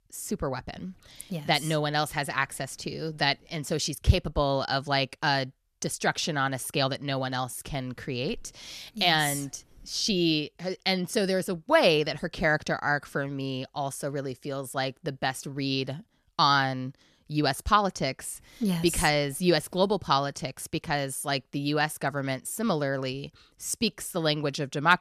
super weapon yes. that no one else has access to that and so she's capable of like a destruction on a scale that no one else can create yes. and she and so there's a way that her character arc for me also really feels like the best read on US politics, yes. because US global politics, because like the US government similarly speaks the language of